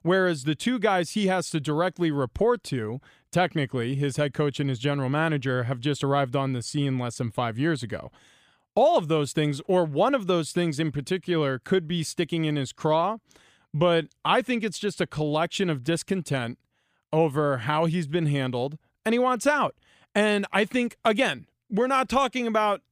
whereas the two guys he has to directly report to, technically his head coach and his general manager, have just arrived on the scene less than five years ago. All of those things, or one of those things in particular, could be sticking in his craw, but I think it's just a collection of discontent. Over how he's been handled and he wants out. And I think, again, we're not talking about